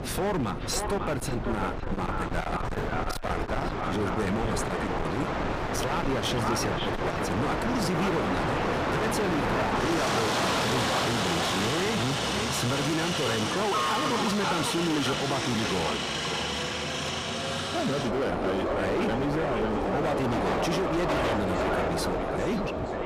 Forma 100% má teda e, Sparta, čiže už by aj mohla stratiť body. Slávia 65%. No a kurzy vyrovnané. 2,2, 3,5 a 3 približne. Mm, mm. Smrdí nám to Remkov, alebo by sme tam sunuli, že oba tými gól. Dajme obi dve. Aj, aj hey. remíza, aj oba týmigo. Oba tími go. Go. Čiže jedna, jedna napríklad výsledok, hej?